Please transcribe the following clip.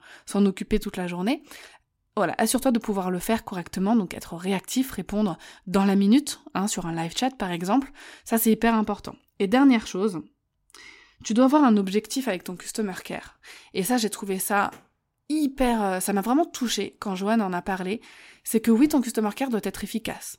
s'en occuper toute la journée. Voilà, assure-toi de pouvoir le faire correctement, donc être réactif, répondre dans la minute, hein, sur un live chat, par exemple. Ça, c'est hyper important. Et dernière chose. Tu dois avoir un objectif avec ton customer care. Et ça, j'ai trouvé ça hyper, ça m'a vraiment touché quand Joanne en a parlé. C'est que oui, ton customer care doit être efficace.